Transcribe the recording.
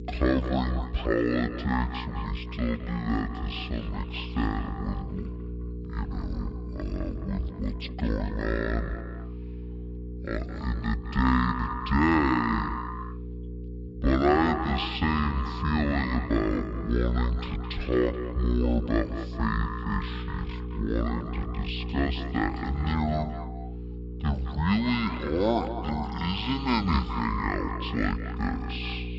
covering politics, and we still do that to some extent with you know uh, with what's going on. Uh, in the day to day, but I had the same feeling about wanting to talk more about faith issues, wanting to discuss that. And there, there really aren't, there isn't anything else like this.